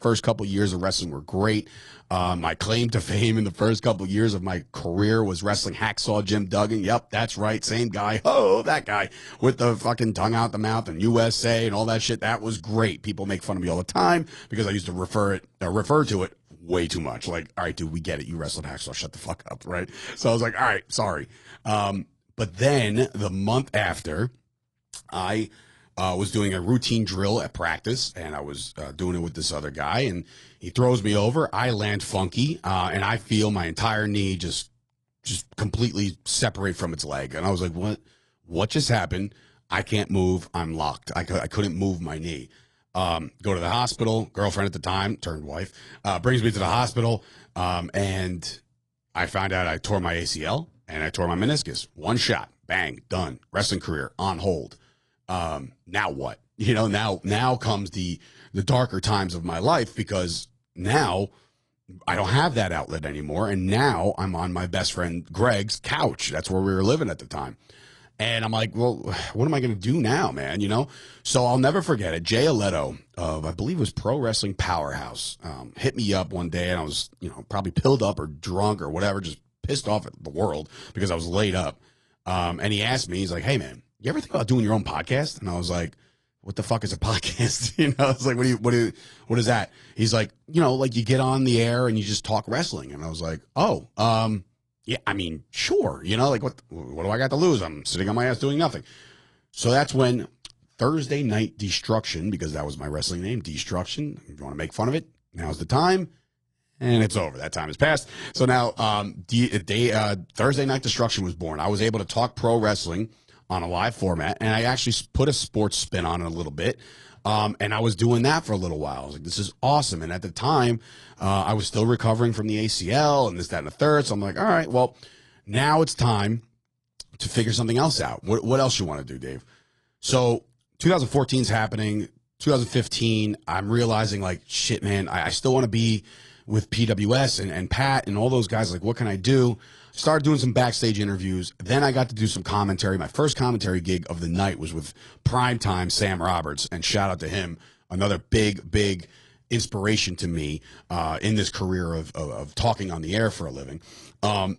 first couple of years of wrestling were great um, my claim to fame in the first couple of years of my career was wrestling hacksaw jim duggan yep that's right same guy oh that guy with the fucking tongue out the mouth and usa and all that shit that was great people make fun of me all the time because i used to refer it uh, refer to it way too much like all right dude we get it you wrestled hacksaw shut the fuck up right so i was like all right sorry um, but then the month after i uh, was doing a routine drill at practice and i was uh, doing it with this other guy and he throws me over i land funky uh, and i feel my entire knee just just completely separate from its leg and i was like what What just happened i can't move i'm locked i, co- I couldn't move my knee um, go to the hospital girlfriend at the time turned wife uh, brings me to the hospital um, and i found out i tore my acl and i tore my meniscus one shot bang done wrestling career on hold um, now what you know now now comes the the darker times of my life because now i don't have that outlet anymore and now i'm on my best friend greg's couch that's where we were living at the time and I'm like, well, what am I gonna do now, man? You know? So I'll never forget it. Jay Aletto of I believe it was Pro Wrestling Powerhouse, um, hit me up one day and I was, you know, probably pilled up or drunk or whatever, just pissed off at the world because I was laid up. Um, and he asked me, he's like, Hey man, you ever think about doing your own podcast? And I was like, What the fuck is a podcast? you know, I was like, What do you what do you what is that? He's like, you know, like you get on the air and you just talk wrestling. And I was like, Oh, um, yeah i mean sure you know like what what do i got to lose i'm sitting on my ass doing nothing so that's when thursday night destruction because that was my wrestling name destruction if you want to make fun of it now's the time and it's over that time has passed. so now um day uh thursday night destruction was born i was able to talk pro wrestling on a live format and i actually put a sports spin on it a little bit um, and I was doing that for a little while. I was like, this is awesome. And at the time, uh, I was still recovering from the ACL and this, that, and the third. So I'm like, all right, well, now it's time to figure something else out. What, what else you want to do, Dave? So 2014 is happening. 2015, I'm realizing, like, shit, man, I, I still want to be with PWS and, and Pat and all those guys. Like, what can I do? Started doing some backstage interviews. Then I got to do some commentary. My first commentary gig of the night was with primetime Sam Roberts, and shout out to him. Another big, big inspiration to me uh, in this career of, of, of talking on the air for a living. Um,